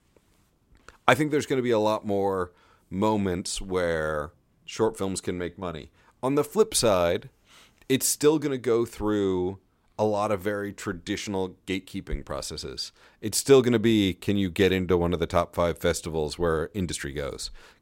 i think there's going to be a lot more moments where short films can make money. on the flip side, it's still going to go through a lot of very traditional gatekeeping processes. it's still going to be, can you get into one of the top five festivals where industry goes?